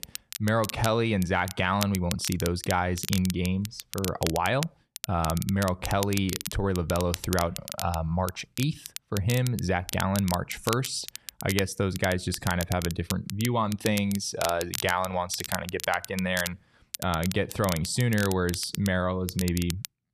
Merrill Kelly and Zach Gallon. We won't see those guys in games for a while. Um, Merrill Kelly, Tori Lavello throughout uh, March eighth for him, Zach Gallon, March first. I guess those guys just kind of have a different view on things. Uh Gallen wants to kind of get back in there and uh get throwing sooner, whereas Merrill is maybe,